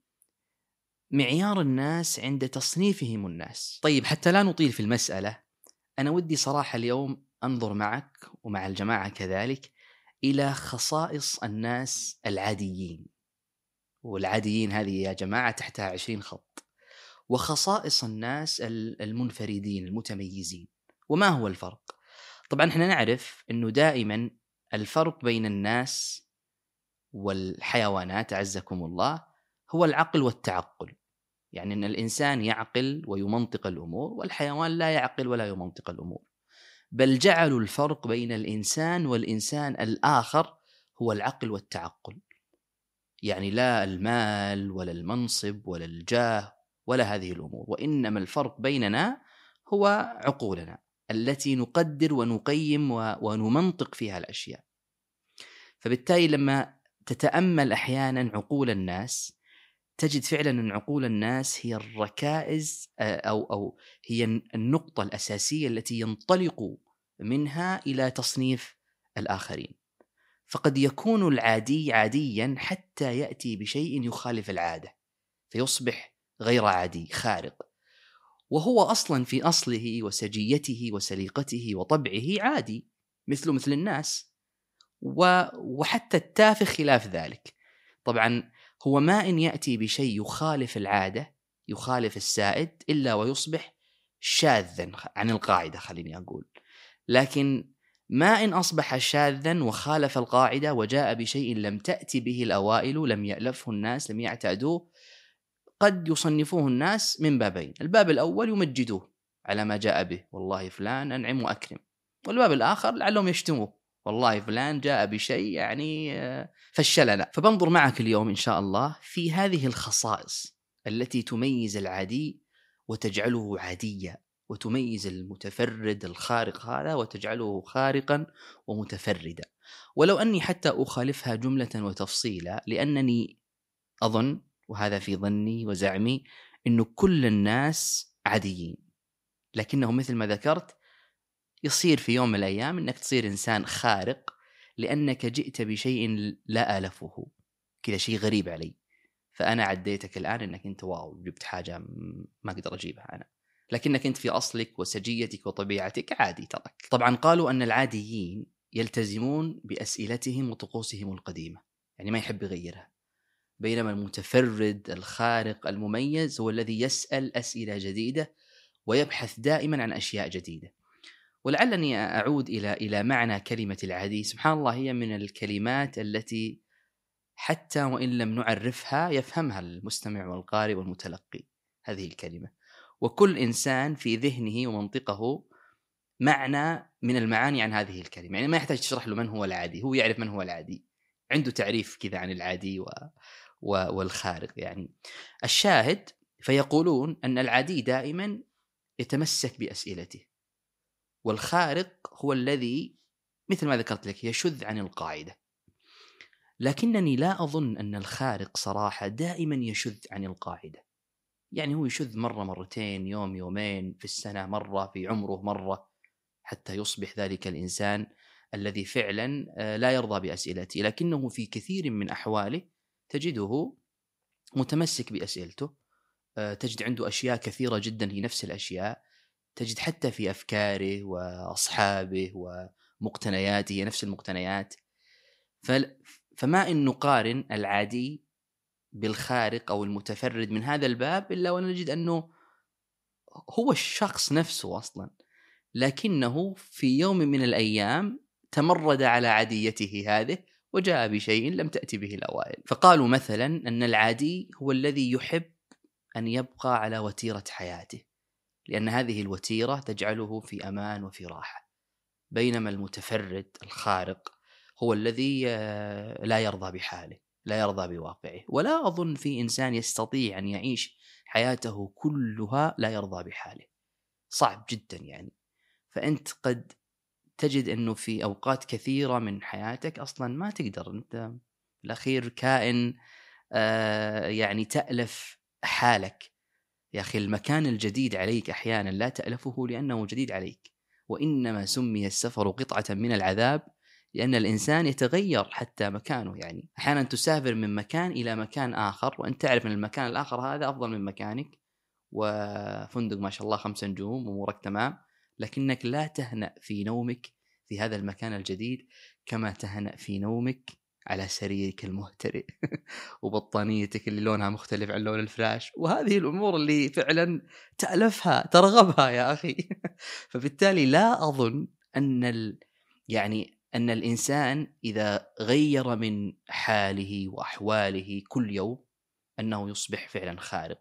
معيار الناس عند تصنيفهم الناس طيب حتى لا نطيل في المسألة أنا ودي صراحة اليوم أنظر معك ومع الجماعة كذلك إلى خصائص الناس العاديين والعاديين هذه يا جماعة تحتها عشرين خط وخصائص الناس المنفردين المتميزين وما هو الفرق؟ طبعا احنا نعرف أنه دائما الفرق بين الناس والحيوانات أعزكم الله هو العقل والتعقل يعني ان الانسان يعقل ويمنطق الامور والحيوان لا يعقل ولا يمنطق الامور بل جعلوا الفرق بين الانسان والانسان الاخر هو العقل والتعقل يعني لا المال ولا المنصب ولا الجاه ولا هذه الامور وانما الفرق بيننا هو عقولنا التي نقدر ونقيم ونمنطق فيها الاشياء فبالتالي لما تتامل احيانا عقول الناس تجد فعلا ان عقول الناس هي الركائز او او هي النقطة الاساسية التي ينطلق منها الى تصنيف الاخرين. فقد يكون العادي عاديا حتى ياتي بشيء يخالف العادة فيصبح غير عادي خارق. وهو اصلا في اصله وسجيته وسليقته وطبعه عادي مثل مثل الناس. و... وحتى التافه خلاف ذلك. طبعا هو ما ان ياتي بشيء يخالف العاده يخالف السائد الا ويصبح شاذا عن القاعده خليني اقول، لكن ما ان اصبح شاذا وخالف القاعده وجاء بشيء لم تاتي به الاوائل لم يالفه الناس لم يعتادوه قد يصنفوه الناس من بابين، الباب الاول يمجدوه على ما جاء به، والله فلان انعم واكرم، والباب الاخر لعلهم يشتموه والله فلان جاء بشيء يعني فشلنا، فبنظر معك اليوم ان شاء الله في هذه الخصائص التي تميز العادي وتجعله عاديا، وتميز المتفرد الخارق هذا وتجعله خارقا ومتفردا. ولو اني حتى اخالفها جمله وتفصيلا لانني اظن وهذا في ظني وزعمي أن كل الناس عاديين، لكنهم مثل ما ذكرت يصير في يوم من الايام انك تصير انسان خارق لانك جئت بشيء لا ألفه كذا شيء غريب علي فانا عديتك الان انك انت واو جبت حاجه ما اقدر اجيبها انا لكنك انت في اصلك وسجيتك وطبيعتك عادي تراك طبعاً. طبعا قالوا ان العاديين يلتزمون باسئلتهم وطقوسهم القديمه يعني ما يحب يغيرها بينما المتفرد الخارق المميز هو الذي يسال اسئله جديده ويبحث دائما عن اشياء جديده ولعلني اعود الى الى معنى كلمه العادي سبحان الله هي من الكلمات التي حتى وان لم نعرفها يفهمها المستمع والقارئ والمتلقي هذه الكلمه وكل انسان في ذهنه ومنطقه معنى من المعاني عن هذه الكلمه يعني ما يحتاج تشرح له من هو العادي هو يعرف من هو العادي عنده تعريف كذا عن العادي و و والخارق يعني الشاهد فيقولون ان العادي دائما يتمسك باسئلته والخارق هو الذي مثل ما ذكرت لك يشذ عن القاعده لكنني لا اظن ان الخارق صراحه دائما يشذ عن القاعده يعني هو يشذ مره مرتين يوم يومين في السنه مره في عمره مره حتى يصبح ذلك الانسان الذي فعلا لا يرضى باسئلته لكنه في كثير من احواله تجده متمسك باسئلته تجد عنده اشياء كثيره جدا هي نفس الاشياء تجد حتى في أفكاره وأصحابه ومقتنياته نفس المقتنيات ف... فما إن نقارن العادي بالخارق أو المتفرد من هذا الباب إلا ونجد أنه هو الشخص نفسه أصلا لكنه في يوم من الأيام تمرد على عاديته هذه وجاء بشيء لم تأتي به الأوائل فقالوا مثلا أن العادي هو الذي يحب أن يبقى على وتيرة حياته لان هذه الوتيره تجعله في امان وفي راحه بينما المتفرد الخارق هو الذي لا يرضى بحاله لا يرضى بواقعه ولا اظن في انسان يستطيع ان يعيش حياته كلها لا يرضى بحاله صعب جدا يعني فانت قد تجد انه في اوقات كثيره من حياتك اصلا ما تقدر انت الاخير كائن يعني تالف حالك يا أخي المكان الجديد عليك أحيانا لا تألفه لأنه جديد عليك وإنما سمي السفر قطعة من العذاب لأن الإنسان يتغير حتى مكانه يعني أحيانا تسافر من مكان إلى مكان آخر وأن تعرف أن المكان الآخر هذا أفضل من مكانك وفندق ما شاء الله خمس نجوم ومورك تمام لكنك لا تهنأ في نومك في هذا المكان الجديد كما تهنأ في نومك على سريرك المهترئ وبطانيتك اللي لونها مختلف عن لون الفلاش وهذه الامور اللي فعلا تالفها ترغبها يا اخي فبالتالي لا اظن ان يعني ان الانسان اذا غير من حاله واحواله كل يوم انه يصبح فعلا